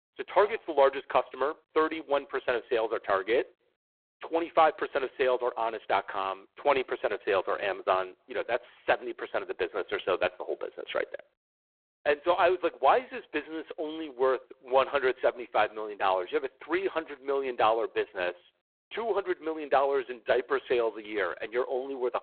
so, Target's the largest customer. 31% of sales are Target. 25% of sales are honest.com. 20% of sales are Amazon. You know, that's 70% of the business or so. That's the whole business right there. And so I was like, why is this business only worth $175 million? You have a $300 million business, $200 million in diaper sales a year, and you're only worth